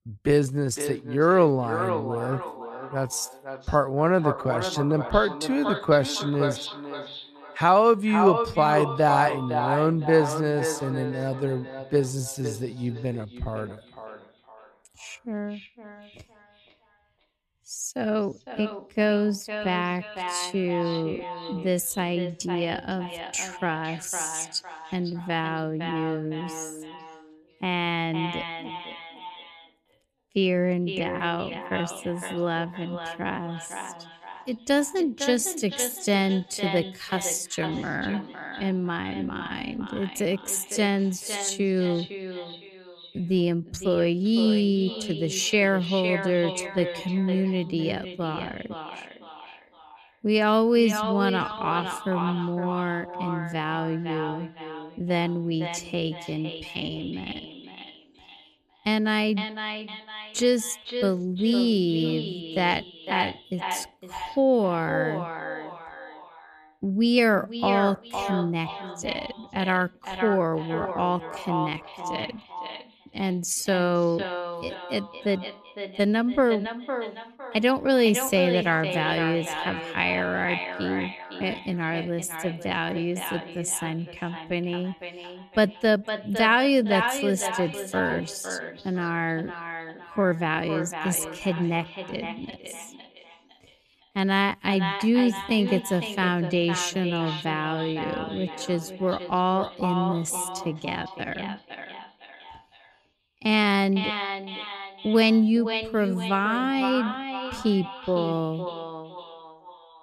business that you're aligned with? That's part one of the question. Then, part two of the question is how have you applied that in your own business and in other businesses that you've been a part of? Sure. So, it goes back to this idea of trust and values and fear and doubt versus love and trust. It doesn't just extend to the customer, in my mind, it extends to the employee, to the shareholder, to the community at large. We always want to offer more in value than we take in payment. And I just believe that at its core, we are all connected. At our core, we're all connected. And so, it, it, the, the number, I don't really say that our values have hierarchy in our list of values at the Sun Company, but the value that's listed first in our core values is connectedness. And I, I do think it's a foundational value, which is we're all in this together. And when you provide people